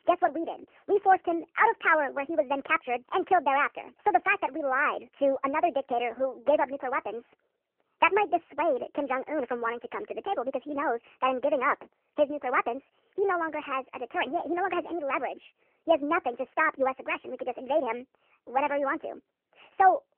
guess what we did? We forced him out of power where he was then captured and killed thereafter. So the fact that we lied to another dictator who gave up nuclear weapons. That might dissuade Kim Jong un from wanting to come to the table because he knows that in giving up his nuclear weapons, he no longer has a deterrent. He, he no longer has any leverage. He has nothing to stop US aggression. We could just invade him whenever we want to. So,